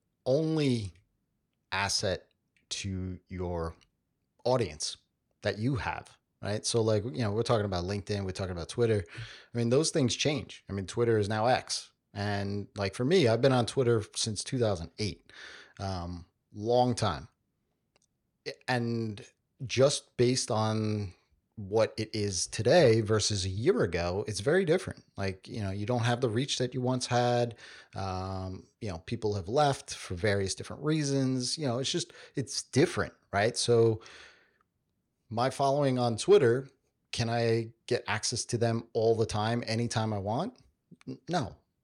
only asset to your audience that you have Right. So, like, you know, we're talking about LinkedIn, we're talking about Twitter. I mean, those things change. I mean, Twitter is now X. And like for me, I've been on Twitter since 2008, um, long time. And just based on what it is today versus a year ago, it's very different. Like, you know, you don't have the reach that you once had. Um, you know, people have left for various different reasons. You know, it's just, it's different. Right. So, my following on Twitter, can I get access to them all the time, anytime I want? No.